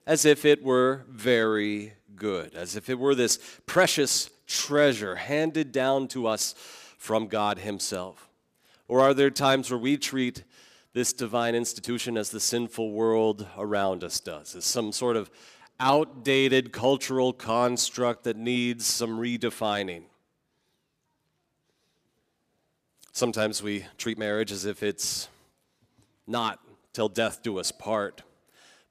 as if it were very good, as if it were this precious treasure handed down to us from God Himself? Or are there times where we treat this divine institution, as the sinful world around us does, is some sort of outdated cultural construct that needs some redefining. Sometimes we treat marriage as if it's not till death do us part,